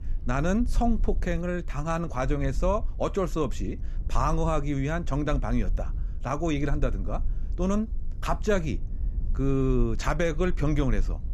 나는 성폭행을 당한 과정에서 어쩔 수 없이 방어하기 위한 정당방위였다라고 얘기를 한다든가 또는 갑자기 그~ 자백을 변경을 해서